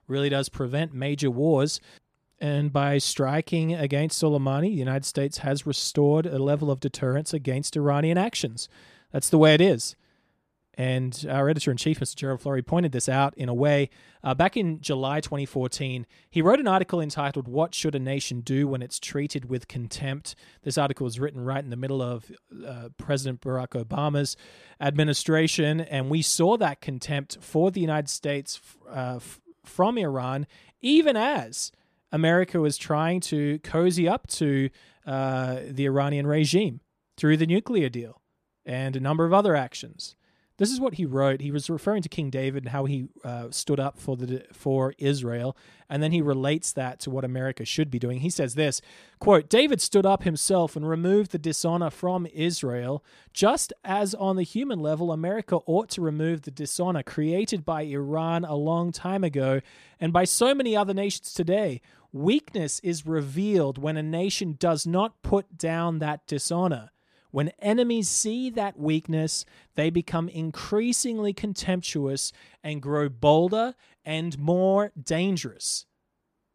really does prevent major wars. And by striking against Soleimani, the United States has restored a level of deterrence against Iranian actions. That's the way it is. And our editor in chief, Mr. Gerald Florey, pointed this out in a way uh, back in July 2014. He wrote an article entitled, What Should a Nation Do When It's Treated with Contempt? This article was written right in the middle of uh, President Barack Obama's administration. And we saw that contempt for the United States f- uh, f- from Iran, even as America was trying to cozy up to uh, the Iranian regime through the nuclear deal and a number of other actions. This is what he wrote. He was referring to King David and how he uh, stood up for, the, for Israel. And then he relates that to what America should be doing. He says this, quote, David stood up himself and removed the dishonor from Israel. Just as on the human level, America ought to remove the dishonor created by Iran a long time ago and by so many other nations today. Weakness is revealed when a nation does not put down that dishonor. When enemies see that weakness, they become increasingly contemptuous and grow bolder and more dangerous.